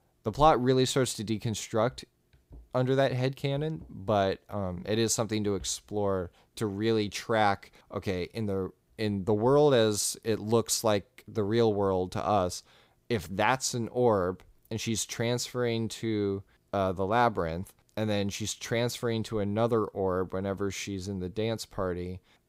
The plot really starts to deconstruct under that headcanon, but um, it is something to explore to really track, okay, in the in the world as it looks like the real world to us. If that's an orb and she's transferring to uh, the labyrinth, and then she's transferring to another orb whenever she's in the dance party,